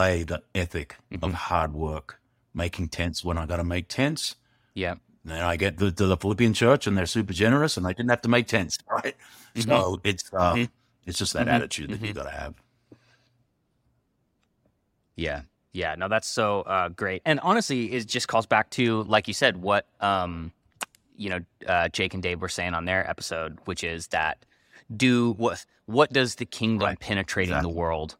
the ethic mm-hmm. of hard work, making tents. When I got to make tents, yeah, and then I get to, to the Philippian church, and they're super generous, and they didn't have to make tents, right? Mm-hmm. So it's, uh, mm-hmm. it's just that mm-hmm. attitude that mm-hmm. you got to have. Yeah, yeah, no, that's so uh, great. And honestly, it just calls back to, like you said, what um, you know, uh, Jake and Dave were saying on their episode, which is that do what what does the kingdom right. penetrating exactly. the world